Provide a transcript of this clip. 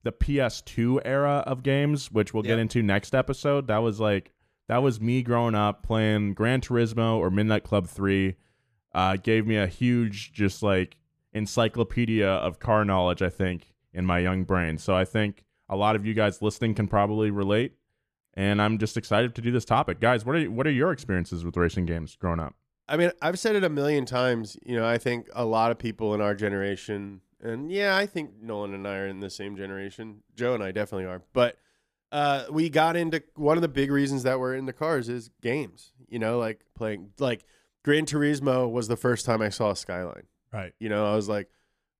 the PS2 era of games, which we'll yep. get into next episode. That was like that was me growing up playing Gran Turismo or Midnight Club Three. Uh, gave me a huge just like encyclopedia of car knowledge. I think in my young brain. So I think a lot of you guys listening can probably relate. And I'm just excited to do this topic, guys. What are you, what are your experiences with racing games growing up? I mean, I've said it a million times. You know, I think a lot of people in our generation, and yeah, I think Nolan and I are in the same generation. Joe and I definitely are. But uh, we got into one of the big reasons that we're in the cars is games. You know, like playing like Gran Turismo was the first time I saw a Skyline. Right. You know, I was like,